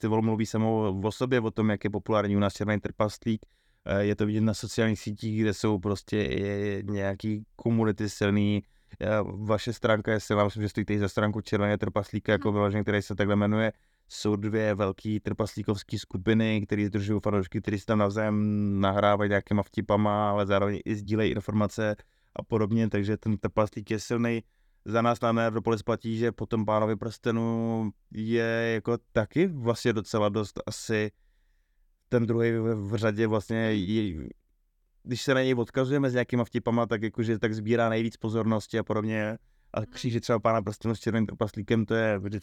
mluví samo o sobě, o tom, jak je populární u nás černý trpaslík, je to vidět na sociálních sítích, kde jsou prostě nějaký komunity silný, já, vaše stránka, jestli vám myslím, že za stránku Červené trpaslíka, jako bylažení, které se takhle jmenuje, jsou dvě velké trpaslíkovské skupiny, které zdržují fanoušky, které se tam navzájem nahrávají nějakýma vtipama, ale zároveň i sdílejí informace a podobně, takže ten trpaslík je silný. Za nás na Nerdopolis platí, že potom tom pánovi prstenu je jako taky vlastně docela dost asi ten druhý v řadě vlastně je, když se na něj odkazujeme s nějakýma vtipama, tak jakože tak sbírá nejvíc pozornosti a podobně. A je třeba pána prstenu s černým paslíkem, to je